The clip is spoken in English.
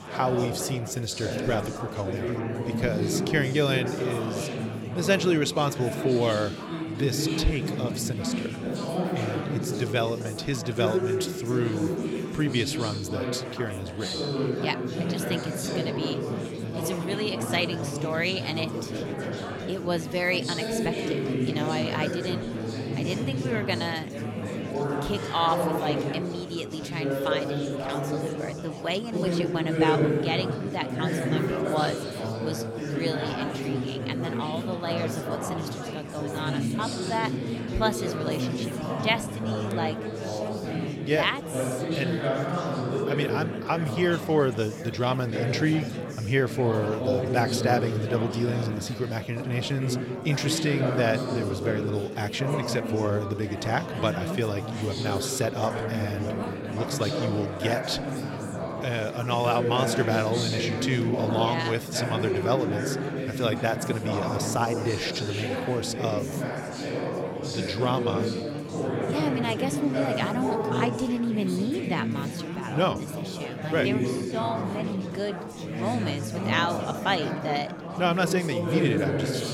how we've seen Sinister throughout the Kirk era, because mm-hmm. Kieran Gillen is essentially responsible for this take of Sinister and its development, his development through previous runs that Kieran has written. Yeah, I just think it's going to be it's a really exciting story and it it was very unexpected. You know, I I didn't I didn't think we were going to kick off with like immediately trying to find a new council member. The way in which it went about of getting who that council member was was really intriguing. And then all the layers of what sinister's got going on on top of that, plus his relationship with Destiny like yeah. That's and I mean, I'm, I'm here for the, the drama and the intrigue. I'm here for the, the backstabbing and the double dealings and the secret machinations. Interesting that there was very little action except for the big attack, but mm-hmm. I feel like you have now set up and looks like you will get a, an all out monster battle in issue two along yeah. with some other developments. And I feel like that's going to be a side dish to the main course of the drama. Yeah, I mean, I guess for me like I don't I didn't even need that monster battle no. in this issue. Like right. there were so many good moments without a fight that No, I'm not saying that you needed it. I'm just